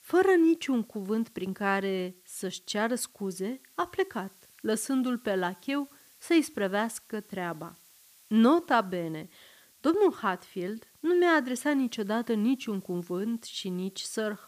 fără niciun cuvânt prin care să-și ceară scuze, a plecat, lăsându-l pe lacheu să-i sprevească treaba. Nota bene! Domnul Hatfield nu mi-a adresat niciodată niciun cuvânt și nici Sir